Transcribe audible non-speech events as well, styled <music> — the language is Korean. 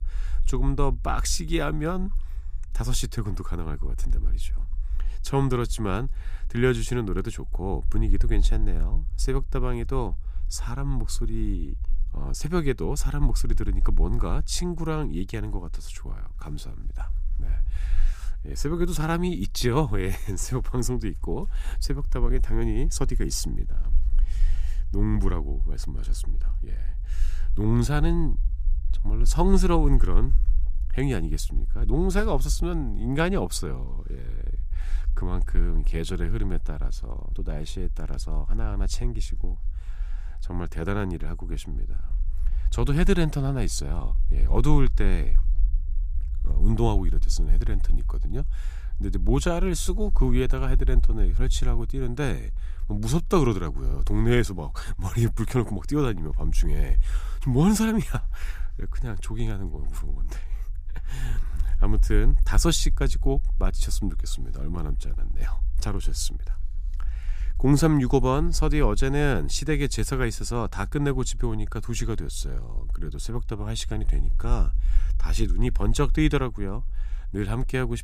조금 더 빡시게 하면 다섯 시 퇴근도 가능할 것 같은데 말이죠. 처음 들었지만 들려주시는 노래도 좋고 분위기도 괜찮네요. 새벽다방에도 사람 목소리, 어, 새벽에도 사람 목소리 들으니까 뭔가 친구랑 얘기하는 것 같아서 좋아요. 감사합니다. 네, 예, 새벽에도 사람이 있죠. 예, 새벽 방송도 있고 새벽다방에 당연히 서디가 있습니다. 농부라고 말씀하셨습니다. 예. 농사는 정말로 성스러운 그런. 행위 아니겠습니까? 농사가 없었으면 인간이 없어요. 예. 그만큼 계절의 흐름에 따라서 또 날씨에 따라서 하나하나 챙기시고 정말 대단한 일을 하고 계십니다. 저도 헤드랜턴 하나 있어요. 예. 어두울 때, 운동하고 이럴 때 쓰는 헤드랜턴이 있거든요. 근데 이제 모자를 쓰고 그 위에다가 헤드랜턴을 설치를 하고 뛰는데 무섭다 그러더라고요. 동네에서 막 머리에 불 켜놓고 막 뛰어다니며 밤중에. 뭔뭐 사람이야? 그냥 조깅하는 거 무서운 건데. <laughs> 아무튼, 5 시까지 꼭 마치셨으면 좋겠습니다. 얼마 남지 않았네요. 잘 오셨습니다. 0365번, 서디 어제는 시댁에 제사가 있어서 다 끝내고 집에 오니까 두시가 되었어요. 그래도 새벽 다방 할 시간이 되니까 다시 눈이 번쩍 뜨이더라고요. 늘 함께하고